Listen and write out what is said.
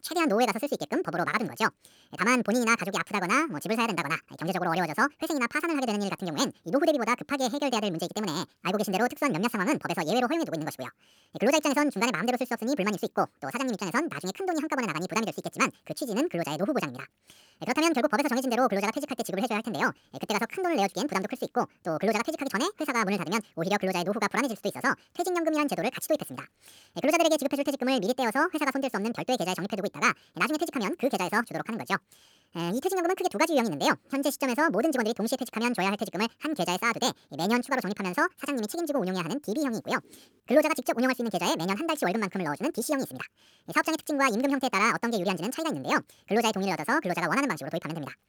최대한 노후에 가서 쓸수 있게끔 법으로 막아둔 거죠. 다만 본인이나 가족이 아프다거나 뭐 집을 사야 된다거나 경제적으로 어려워져서 회생이나 파산을 하게 되는 일 같은 경우엔 이 노후 대비보다 급하게 해결돼야 될 문제이기 때문에 알고 계신 대로 특수한 몇몇 상황은 법에서 예외로 허용해 두고 있는 것이고요. 근로자 입장에선 중간에 마음대로 쓸수 없으니 불만일 수 있고 또 사장님 입장에선 나중에 큰돈이 한꺼번에 나가니 부담이 될수 있겠지만 그 취지는 근로자의 노후보장입니다. 그렇다면 결국 법에서 정해진 대로 근로자가 퇴직할 때 지급을 해줘야 할 텐데요. 그때 가서 큰돈을 내어주기엔 부담도 클수 있고 또 근로자가 퇴직하기 전에 회사가 문을 닫으면 오히려 근로자의 노후가 불안해질 수도 있어서 퇴직연금이란 제도를 같이 도입했습니다. 근로자들에게 지급해줄 퇴직금을 미리 떼어서 회사가 손댈 수 없는 별도의 계좌에 적립해두고 있다가 나중에 퇴직하면 그 계좌에서 주도록 하는 거죠. 이 퇴직연금은 크게 두 가지 유형이 있는데요. 현재 시점에서 모든 직원들이 동시에 퇴직하면 줘야 할 퇴직금을 한 계좌에 쌓아두되 매년 추가로 적립하면서 사장님이 책임지고 운용해야 하는 db형이 있고요 근로자가 직접 운용할 수 있는 계좌에 매년 한 달치 월급만큼을 넣어주는 dc형이 있습니다 사업장의 특징과 임금 형태에 따라 어떤 게 유리한지는 차이가 있는데요 근로자의 동의를 얻어서 근로자가 원하는 방식으로 도입하면 됩니다